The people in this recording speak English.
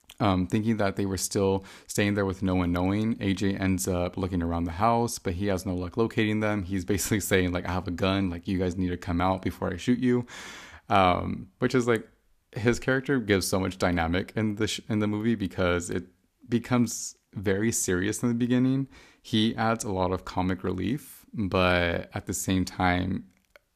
um, thinking that they were still staying there with no one knowing. AJ ends up looking around the house, but he has no luck locating them. He's basically saying, "Like I have a gun. Like you guys need to come out before I shoot you." Um, which is like his character gives so much dynamic in the sh- in the movie because it becomes very serious in the beginning. He adds a lot of comic relief, but at the same time